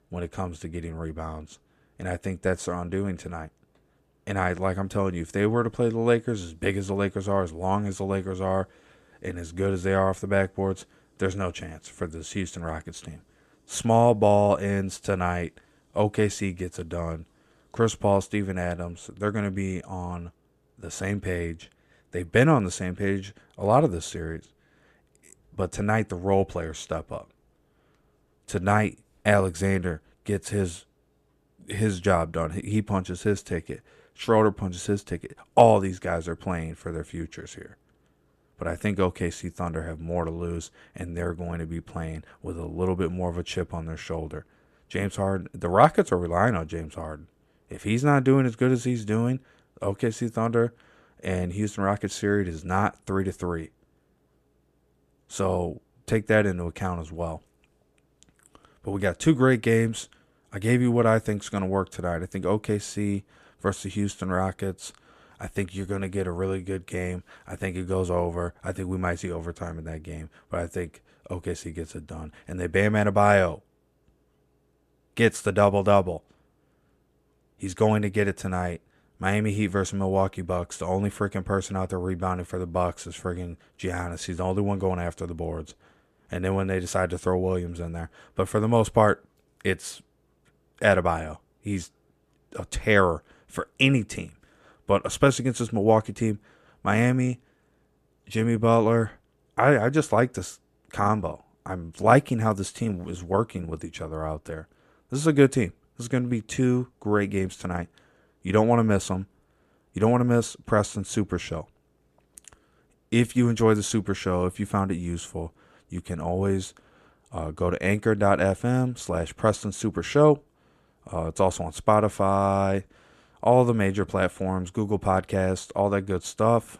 when it comes to getting rebounds. And I think that's their undoing tonight. And I like, I'm telling you, if they were to play the Lakers as big as the Lakers are, as long as the Lakers are, and as good as they are off the backboards. There's no chance for this Houston Rockets team. Small ball ends tonight. OKC gets it done. Chris Paul, Stephen Adams, they're going to be on the same page. They've been on the same page a lot of this series. But tonight the role players step up. Tonight Alexander gets his, his job done. He punches his ticket. Schroeder punches his ticket. All these guys are playing for their futures here. But I think OKC Thunder have more to lose, and they're going to be playing with a little bit more of a chip on their shoulder. James Harden, the Rockets are relying on James Harden. If he's not doing as good as he's doing, OKC Thunder and Houston Rockets series is not 3-3. Three three. So take that into account as well. But we got two great games. I gave you what I think is going to work tonight. I think OKC versus Houston Rockets. I think you're gonna get a really good game. I think it goes over. I think we might see overtime in that game. But I think OKC gets it done. And they bam Adebayo. Gets the double double. He's going to get it tonight. Miami Heat versus Milwaukee Bucks. The only freaking person out there rebounding for the Bucks is freaking Giannis. He's the only one going after the boards. And then when they decide to throw Williams in there, but for the most part, it's Adebayo. He's a terror for any team. But Especially against this Milwaukee team, Miami, Jimmy Butler. I, I just like this combo. I'm liking how this team is working with each other out there. This is a good team. This is going to be two great games tonight. You don't want to miss them. You don't want to miss Preston Super Show. If you enjoy the Super Show, if you found it useful, you can always uh, go to anchor.fm/slash Preston Super Show. Uh, it's also on Spotify. All the major platforms, Google Podcasts, all that good stuff.